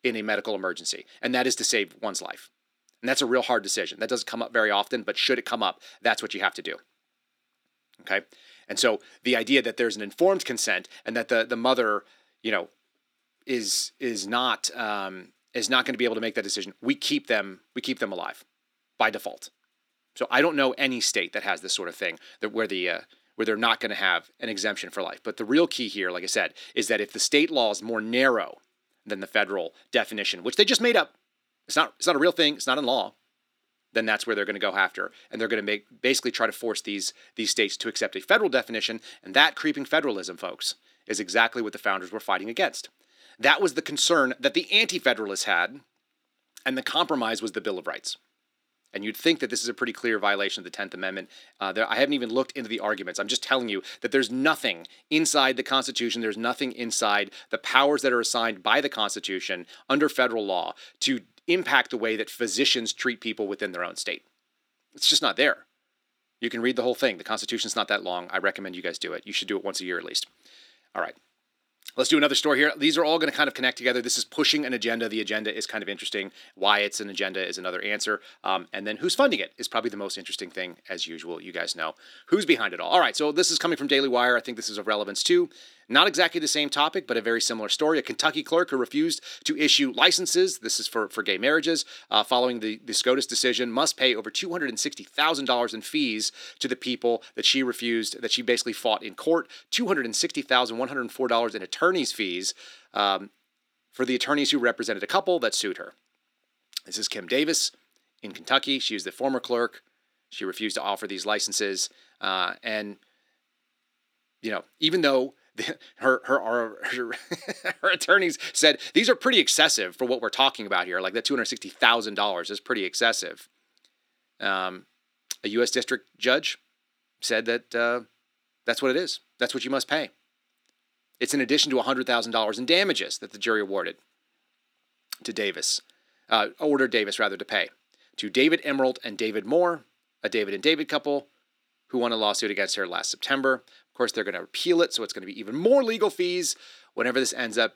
in a medical emergency, and that is to save one's life. And that's a real hard decision. That doesn't come up very often, but should it come up, that's what you have to do. Okay. And so the idea that there's an informed consent and that the, the mother, you know, is is not um, is not going to be able to make that decision. We keep them we keep them alive by default. So I don't know any state that has this sort of thing that where the uh, where they're not going to have an exemption for life. But the real key here, like I said, is that if the state law is more narrow than the federal definition, which they just made up, it's not it's not a real thing. It's not in law then that's where they're going to go after and they're going to make, basically try to force these these states to accept a federal definition and that creeping federalism folks is exactly what the founders were fighting against that was the concern that the anti-federalists had and the compromise was the bill of rights and you'd think that this is a pretty clear violation of the 10th Amendment. Uh, there, I haven't even looked into the arguments. I'm just telling you that there's nothing inside the Constitution. There's nothing inside the powers that are assigned by the Constitution under federal law to impact the way that physicians treat people within their own state. It's just not there. You can read the whole thing. The Constitution's not that long. I recommend you guys do it. You should do it once a year at least. All right. Let's do another story here. These are all going to kind of connect together. This is pushing an agenda. The agenda is kind of interesting. Why it's an agenda is another answer. Um, and then who's funding it is probably the most interesting thing, as usual. You guys know who's behind it all. All right, so this is coming from Daily Wire. I think this is of relevance too not exactly the same topic, but a very similar story. a kentucky clerk who refused to issue licenses, this is for, for gay marriages, uh, following the, the scotus decision, must pay over $260,000 in fees to the people that she refused, that she basically fought in court, $260,104 in attorney's fees um, for the attorneys who represented a couple that sued her. this is kim davis. in kentucky, she was the former clerk. she refused to offer these licenses. Uh, and, you know, even though, the, her, her, her, her her attorneys said, These are pretty excessive for what we're talking about here. Like that $260,000 is pretty excessive. Um, a US district judge said that uh, that's what it is. That's what you must pay. It's in addition to $100,000 in damages that the jury awarded to Davis, uh, ordered Davis rather to pay to David Emerald and David Moore, a David and David couple who won a lawsuit against her last September of course they're going to repeal it so it's going to be even more legal fees whenever this ends up